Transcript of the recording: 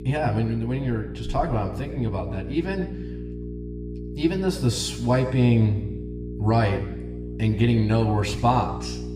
yeah I mean when you're just talking about it, I'm thinking about that even even this the swiping right and getting no